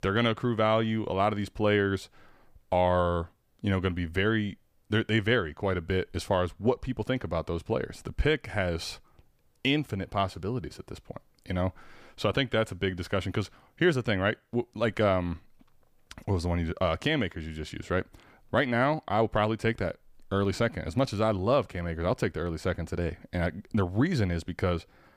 they're going to accrue value. A lot of these players are, you know, going to be very, they vary quite a bit as far as what people think about those players. The pick has infinite possibilities at this point, you know? So I think that's a big discussion because here's the thing, right? W- like, um, what was the one you uh, cam makers you just used right right now I will probably take that early second as much as I love cam makers I'll take the early second today and I, the reason is because